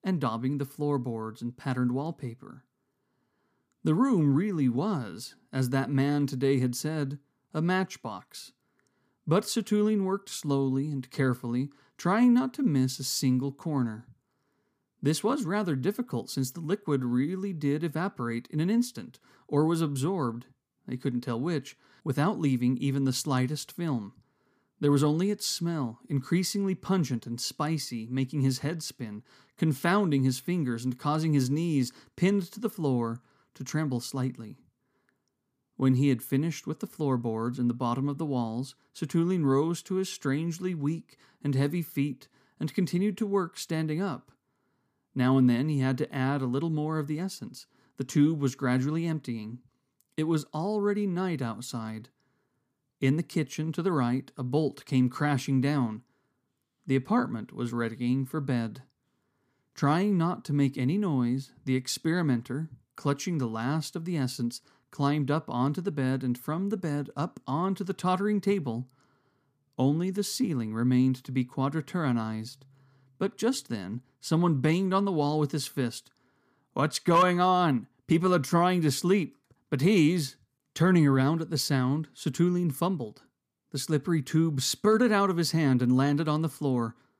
and daubing the floorboards and patterned wallpaper. The room really was, as that man today had said, a matchbox. But Setuline worked slowly and carefully, trying not to miss a single corner. This was rather difficult since the liquid really did evaporate in an instant, or was absorbed, I couldn't tell which, without leaving even the slightest film. There was only its smell, increasingly pungent and spicy, making his head spin, confounding his fingers, and causing his knees, pinned to the floor, to tremble slightly. When he had finished with the floorboards and the bottom of the walls, Setuline rose to his strangely weak and heavy feet and continued to work standing up. Now and then he had to add a little more of the essence. The tube was gradually emptying. It was already night outside. In the kitchen to the right, a bolt came crashing down. The apartment was readying for bed. Trying not to make any noise, the experimenter, clutching the last of the essence, climbed up onto the bed and from the bed up onto the tottering table. Only the ceiling remained to be quadraturanized. But just then, someone banged on the wall with his fist. What's going on? People are trying to sleep. But he's. Turning around at the sound, Setuline fumbled. The slippery tube spurted out of his hand and landed on the floor.